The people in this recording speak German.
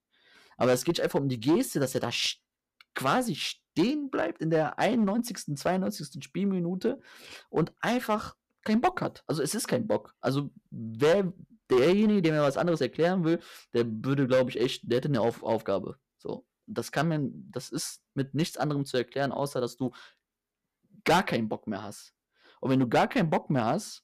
Aber es geht einfach um die Geste, dass er da sch- quasi stehen bleibt in der 91. 92. Spielminute und einfach keinen Bock hat. Also es ist kein Bock. Also wer derjenige, dem er was anderes erklären will, der würde glaube ich echt, der hätte eine Auf- Aufgabe. So. Das kann man, das ist mit nichts anderem zu erklären, außer dass du gar keinen Bock mehr hast. Und wenn du gar keinen Bock mehr hast,